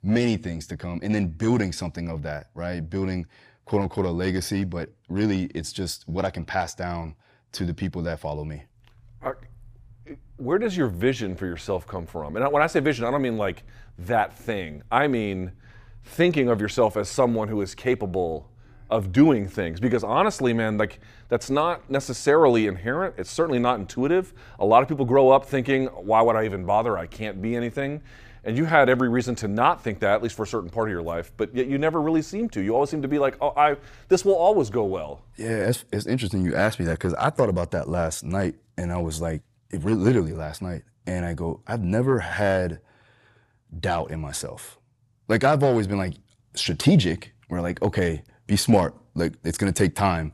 many things to come, and then building something of that, right? Building, quote unquote, a legacy, but really, it's just what I can pass down to the people that follow me. Are, where does your vision for yourself come from? And when I say vision, I don't mean like that thing. I mean thinking of yourself as someone who is capable. Of doing things, because honestly, man, like that's not necessarily inherent. It's certainly not intuitive. A lot of people grow up thinking, "Why would I even bother? I can't be anything." And you had every reason to not think that, at least for a certain part of your life. But yet, you never really seem to. You always seem to be like, "Oh, I this will always go well." Yeah, it's, it's interesting you asked me that because I thought about that last night, and I was like, it, literally last night, and I go, "I've never had doubt in myself. Like I've always been like strategic, where like, okay." Be smart, like it's gonna take time.